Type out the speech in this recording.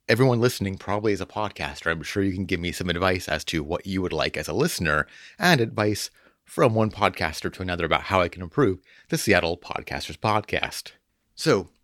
everyone listening probably is a podcaster. I'm sure you can give me some advice as to what you would like as a listener and advice from one podcaster to another about how I can improve the Seattle Podcasters podcast. So,